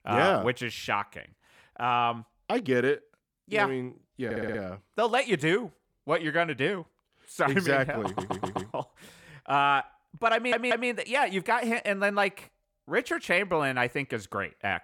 yeah um, which is shocking um i get it Yeah. i mean yeah they'll let you do what you're going to do so exactly I mean, no. uh but i mean yeah you've got him and then like richard chamberlain i think is great